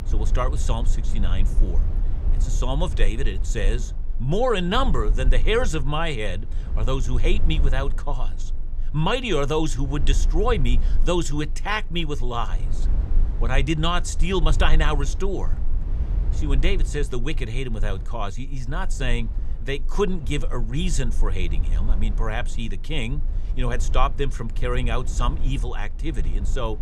So we'll start with Psalm 69:4. It's a psalm of David. And it says, More in number than the hairs of my head are those who hate me without cause mighty are those who would destroy me those who attack me with lies what i did not steal must i now restore see when david says the wicked hate him without cause he's not saying they couldn't give a reason for hating him i mean perhaps he the king you know had stopped them from carrying out some evil activity and so